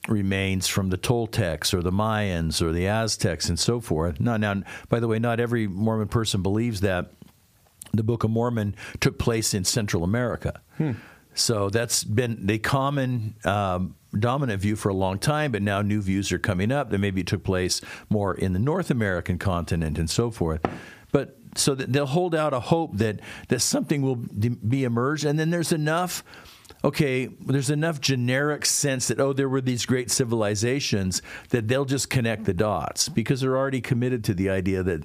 Remains from the Toltecs or the Mayans or the Aztecs and so forth. Now, now, by the way, not every Mormon person believes that the Book of Mormon took place in Central America. Hmm. So that's been the common, um, dominant view for a long time. But now new views are coming up that maybe it took place more in the North American continent and so forth. But so that they'll hold out a hope that that something will be emerged, and then there's enough. Okay, there's enough generic sense that oh there were these great civilizations that they'll just connect the dots because they're already committed to the idea that